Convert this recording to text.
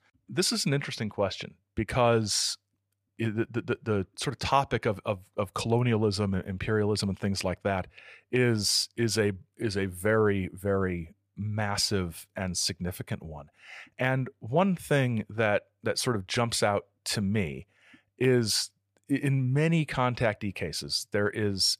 This is an interesting question because the, the, the, the sort of topic of, of, of colonialism and imperialism and things like that is, is a is a very very massive and significant one. And one thing that that sort of jumps out to me is. In many contactee cases, there is